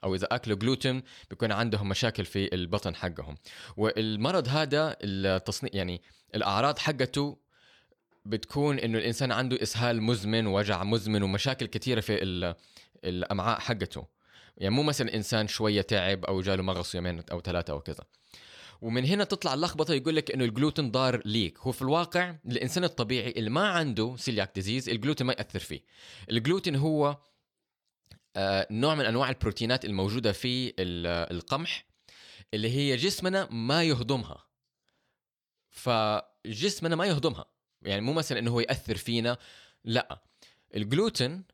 أو إذا أكلوا جلوتين بيكون عندهم مشاكل في البطن حقهم. والمرض هذا التصني- يعني الأعراض حقته بتكون انه الانسان عنده اسهال مزمن ووجع مزمن ومشاكل كثيره في الامعاء حقته يعني مو مثلا انسان شويه تعب او جاله مغص يومين او ثلاثه او كذا ومن هنا تطلع اللخبطه يقول لك انه الجلوتين ضار ليك هو في الواقع الانسان الطبيعي اللي ما عنده سيلياك ديزيز الجلوتين ما ياثر فيه الجلوتين هو نوع من انواع البروتينات الموجوده في القمح اللي هي جسمنا ما يهضمها فجسمنا ما يهضمها يعني مو مثلا انه هو ياثر فينا، لا الجلوتين